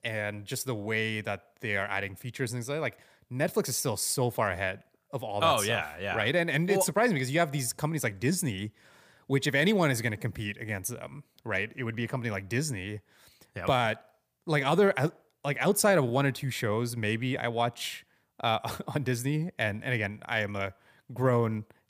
and just the way that they are adding features and things like, that, like Netflix is still so far ahead of all. That oh stuff, yeah, yeah, right. And and well, it's surprising because you have these companies like Disney. Which, if anyone is going to compete against them, right, it would be a company like Disney. Yep. But like other, like outside of one or two shows, maybe I watch uh, on Disney. And, and again, I am a grown